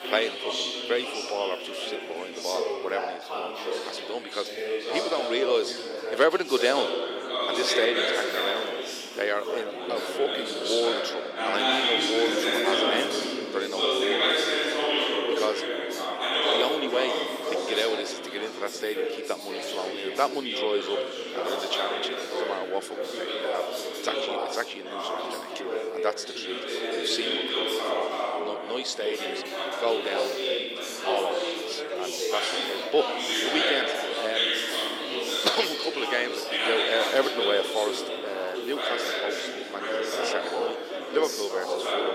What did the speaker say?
playing fucking great football or just sitting behind the ball, whatever needs to be done has to be done because people don't realize if everything go down. And this stadium is hanging around them. They are in a fucking world of trouble. And I mean a world of trouble. As an entity, they're in a world of fucking trouble. Because the only way they can get out of this is to get into that stadium. Keep that money flowing in. If that money dries up and they're in the championship, it doesn't matter what fucking stadium you have. It's actually it's actually a noose around your neck. And that's the mm-hmm. truth. And we've seen them with clubs before. Nice no, no stadiums go down all over the place. And that's where it is. But the weekend... Um, A couple of games I have picked out Everton away at Forest, uh, Newcastle host Man United on Saturday night, Liverpool versus